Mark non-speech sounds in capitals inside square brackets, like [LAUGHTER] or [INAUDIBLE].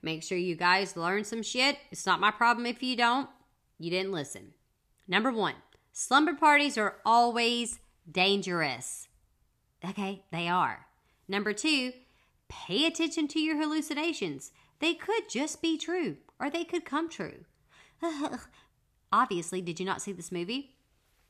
make sure you guys learn some shit. It's not my problem if you don't. You didn't listen. Number one, slumber parties are always dangerous. Okay, they are. Number two, pay attention to your hallucinations. They could just be true or they could come true. [SIGHS] Obviously, did you not see this movie?